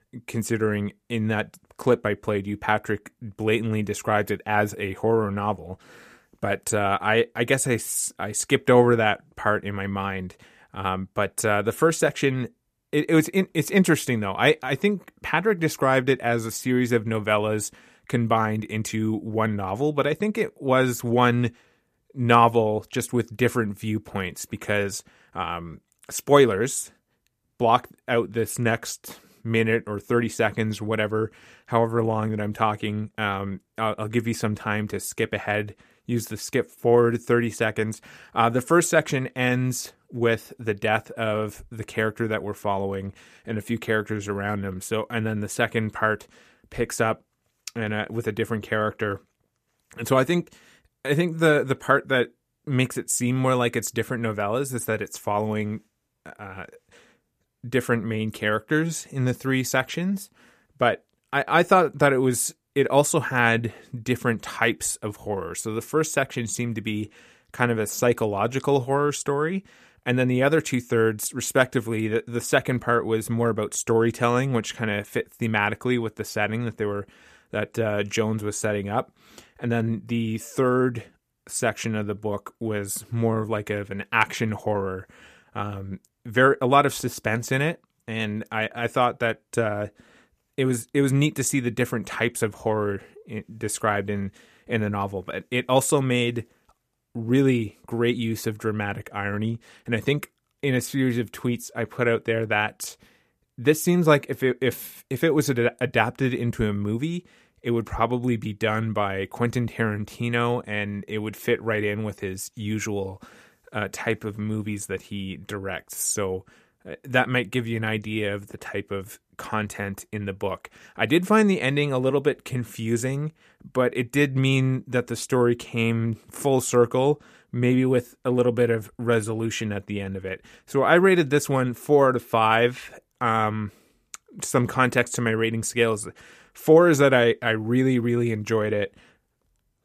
considering in that clip I played, you Patrick blatantly described it as a horror novel, but uh, I, I guess I, I skipped over that part in my mind. Um, but uh, the first section, it, it was in, it's interesting though. I I think Patrick described it as a series of novellas combined into one novel, but I think it was one. Novel just with different viewpoints because um, spoilers block out this next minute or 30 seconds, whatever, however long that I'm talking. Um, I'll, I'll give you some time to skip ahead, use the skip forward 30 seconds. Uh, the first section ends with the death of the character that we're following and a few characters around him. So, and then the second part picks up and uh, with a different character. And so, I think. I think the, the part that makes it seem more like it's different novellas is that it's following uh, different main characters in the three sections. But I, I thought that it was it also had different types of horror. So the first section seemed to be kind of a psychological horror story. And then the other two thirds, respectively, the, the second part was more about storytelling, which kind of fit thematically with the setting that they were that uh, Jones was setting up. And then the third section of the book was more like of an action horror um, very a lot of suspense in it and i, I thought that uh, it was it was neat to see the different types of horror in, described in, in the novel, but it also made really great use of dramatic irony. and I think in a series of tweets I put out there that this seems like if it, if if it was ad- adapted into a movie. It would probably be done by Quentin Tarantino and it would fit right in with his usual uh, type of movies that he directs. So uh, that might give you an idea of the type of content in the book. I did find the ending a little bit confusing, but it did mean that the story came full circle, maybe with a little bit of resolution at the end of it. So I rated this one four out of five. Um, some context to my rating scales. Four is that I, I really really enjoyed it.